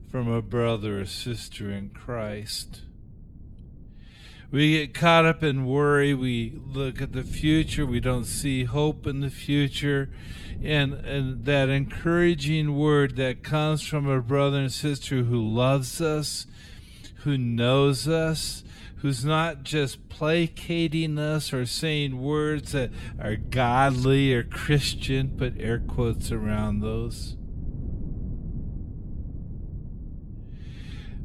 from a brother or sister in Christ. We get caught up in worry, we look at the future, we don't see hope in the future, and, and that encouraging word that comes from a brother and sister who loves us, who knows us, who's not just placating us or saying words that are godly or Christian, but air quotes around those.